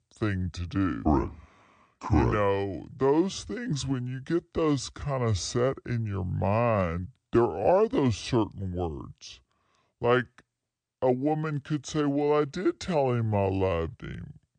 thing to do. Right. Correct. You know, those things, when you get those kind of set in your mind, there are those certain words. Like a woman could say, Well, I did tell him I loved him.